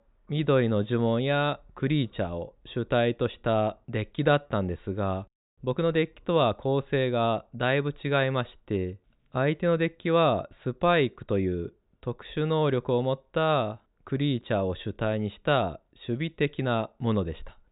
緑の呪文やクリーチャーを主体としたデッキだったんですが、僕のデッキとは構成がだいぶ違いまして、相手のデッキはスパイクという特殊能力を持ったクリーチャーを主体にした守備的なものでした。